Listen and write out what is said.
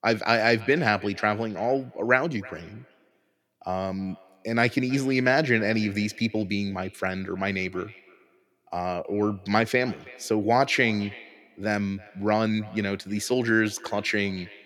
I've I, I've been happily traveling all around Ukraine, um, and I can easily imagine any of these people being my friend or my neighbor, uh, or my family. So watching them run, you know, to these soldiers, clutching